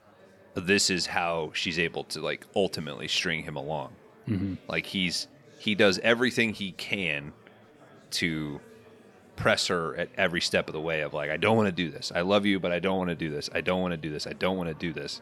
this is how she's able to like ultimately string him along. Mm-hmm. Like he's, he does everything he can to press her at every step of the way of like i don't want to do this i love you but i don't want to do this i don't want to do this i don't want to do this